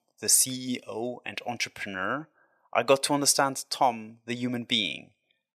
the CEO and entrepreneur, I got to understand Tom, the human being.